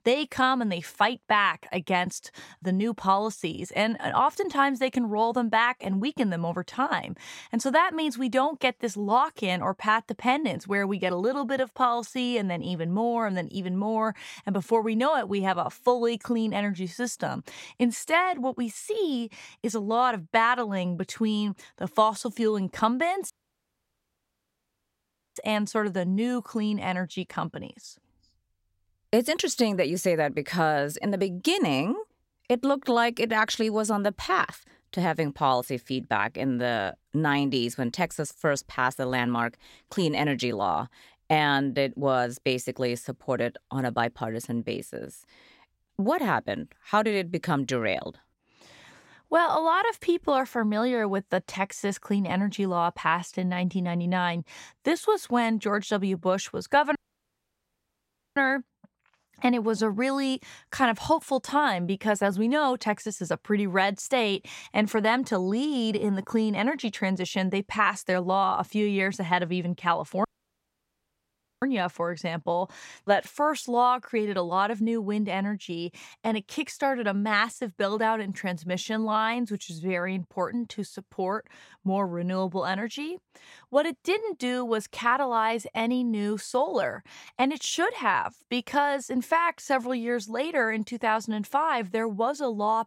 They come and they fight back against the new policies. And oftentimes they can roll them back and weaken them over time. And so that means we don't get this lock in or path dependence where we get a little. Bit of policy and then even more and then even more. And before we know it, we have a fully clean energy system. Instead, what we see is a lot of battling between the fossil fuel incumbents and sort of the new clean energy companies. It's interesting that you say that because in the beginning, it looked like it actually was on the path to having policy feedback in the 90s when Texas first passed the landmark clean energy law. And it was basically supported on a bipartisan basis. What happened? How did it become derailed? Well, a lot of people are familiar with the Texas Clean Energy Law passed in 1999. This was when George W. Bush was governor. And it was a really kind of hopeful time because as we know, Texas is a pretty red state. And for them to lead in the clean energy transition, they passed their law a few years ahead of even California, for example. That first law created a lot of new wind energy and it kickstarted a massive build out in transmission lines, which is very important to support more renewable energy. What it didn't do was catalyze any new solar. And it should have, because in fact, several years later in 2005, there was a law